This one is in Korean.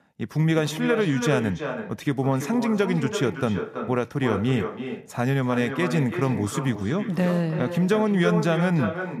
북미 간 신뢰를 유지하는 어떻게 보면 상징적인 조치였던 모라토리엄이 4년여 만에 깨진 그런 모습이고요. 네. 김정은 위원장은